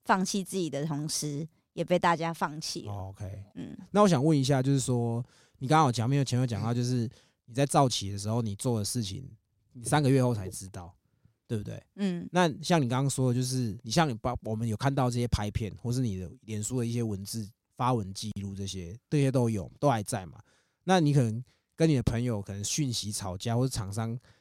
放弃自己的同时。也被大家放弃。Oh, OK，嗯，那我想问一下，就是说，你刚刚我前面有前面讲到，就是你在造期的时候，你做的事情，你三个月后才知道，对不对？嗯，那像你刚刚说的，就是你像你把我们有看到这些拍片，或是你的脸书的一些文字发文记录，这些这些都有，都还在嘛？那你可能跟你的朋友可能讯息吵架，或是厂商